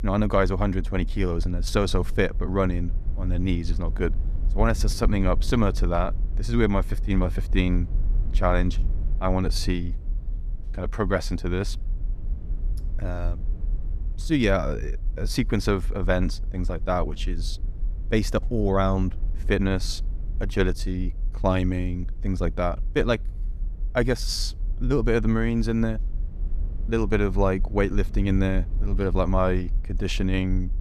know, I know guys who are 120 kilos and they're so, so fit, but running on their knees is not good. So I want to set something up similar to that. This is where my 15 by 15. Challenge. I want to see kind of progress into this. Uh, so, yeah, a, a sequence of events, things like that, which is based up all around fitness, agility, climbing, things like that. A bit like, I guess, a little bit of the Marines in there, a little bit of like weightlifting in there, a little bit of like my conditioning,